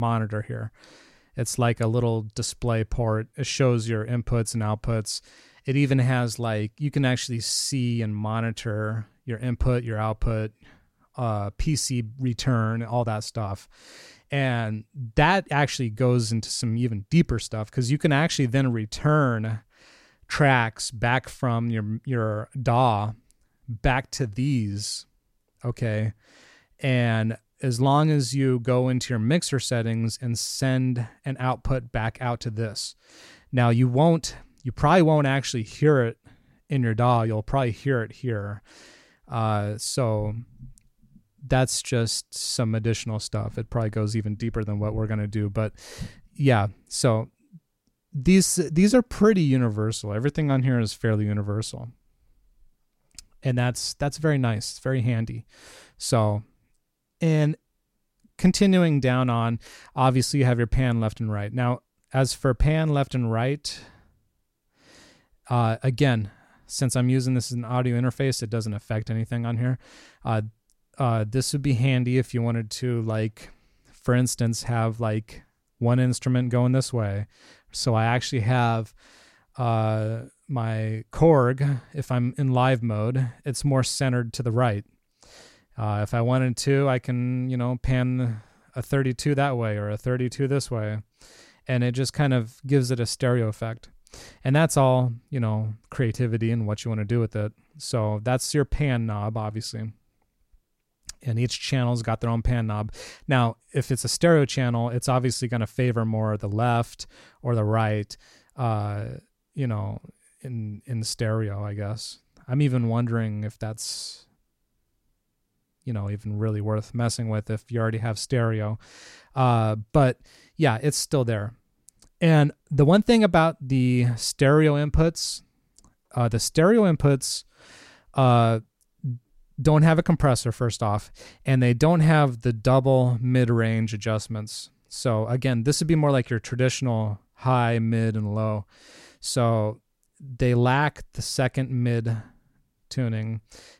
here. It's like a little display port. It shows your inputs and outputs. It even has like you can actually see and monitor your input, your output, uh, PC return, all that stuff. And that actually goes into some even deeper stuff because you can actually then return tracks back from your, your DAW back to these. Okay. And as long as you go into your mixer settings and send an output back out to this. Now, you won't, you probably won't actually hear it in your DAW. You'll probably hear it here. Uh, so. That's just some additional stuff. It probably goes even deeper than what we're gonna do. But yeah, so these these are pretty universal. Everything on here is fairly universal. And that's that's very nice. It's very handy. So and continuing down on, obviously you have your pan left and right. Now as for pan left and right, uh again, since I'm using this as an audio interface, it doesn't affect anything on here. Uh uh, this would be handy if you wanted to, like, for instance, have like one instrument going this way. So I actually have uh, my Korg. If I'm in Live mode, it's more centered to the right. Uh, if I wanted to, I can, you know, pan a 32 that way or a 32 this way, and it just kind of gives it a stereo effect. And that's all, you know, creativity and what you want to do with it. So that's your pan knob, obviously. And each channel's got their own pan knob. Now, if it's a stereo channel, it's obviously going to favor more the left or the right. Uh, you know, in in stereo, I guess. I'm even wondering if that's, you know, even really worth messing with if you already have stereo. Uh, but yeah, it's still there. And the one thing about the stereo inputs, uh, the stereo inputs. Uh, don't have a compressor first off and they don't have the double mid range adjustments so again this would be more like your traditional high mid and low so they lack the second mid tuning